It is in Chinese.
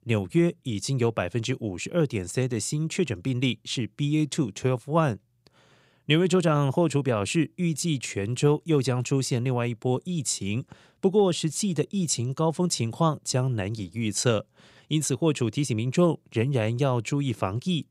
纽约已经有百分之五十二点三的新确诊病例是 BA.2.12.1。纽约州长霍楚表示，预计全州又将出现另外一波疫情，不过实际的疫情高峰情况将难以预测。因此，霍楚提醒民众仍然要注意防疫